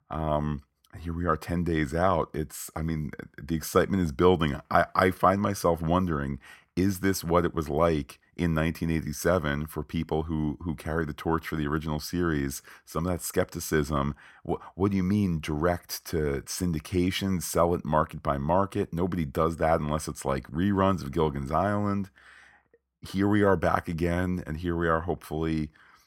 um here we are 10 days out it's I mean the excitement is building I, I find myself wondering is this what it was like in 1987 for people who who carry the torch for the original series some of that skepticism wh- what do you mean direct to syndication sell it market by market nobody does that unless it's like reruns of Gilgan's Island here we are back again and here we are hopefully